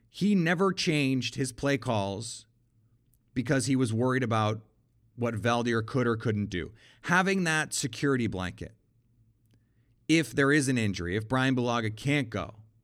He never changed his play calls because he was worried about what Veldier could or couldn't do. Having that security blanket, if there is an injury, if Brian Bulaga can't go,